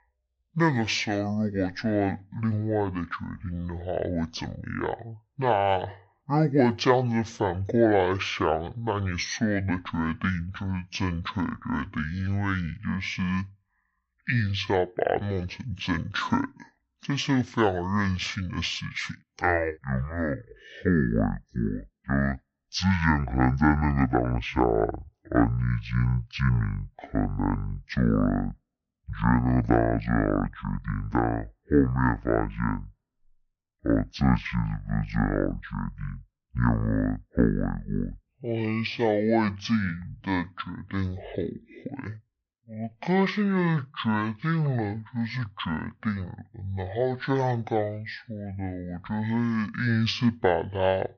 那个时候如果做另外的决定的话会怎么样。那如果这样子反过来想，那你所有的决定就是正确的决定，因为你就是。硬是要把它弄成正确的，这是个非常任性的事情。但有没有后悔过？就之前可能在那个当下，呃，你已经尽你可能，你做了，你觉得那个当下最好的决定，但后面发现，哦、呃，这其实不是最好的决定。你有没有后悔过？我很少为自己的决定后悔。我的个性就是决定了就是决定了，然后就像刚刚说的，我就是硬是把它